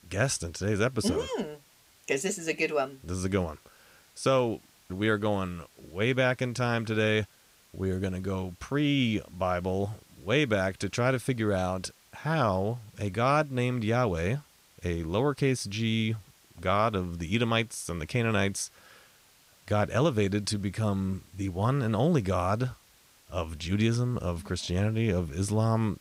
guest and today's episode. Mm, Cuz this is a good one. This is a good one. So we are going way back in time today. We are going to go pre-Bible way back to try to figure out how a god named Yahweh a lowercase g god of the Edomites and the Canaanites got elevated to become the one and only god of Judaism, of Christianity, of Islam.